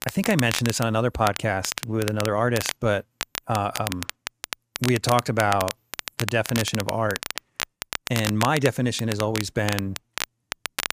I think I mentioned this on another podcast with another artist, but uh, um, we had talked about the definition of art. And my definition has always been